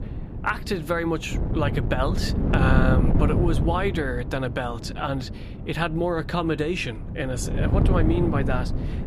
acted very much like a belt, um, but it was wider than a belt, and it had more accommodation in a, What do I mean by that?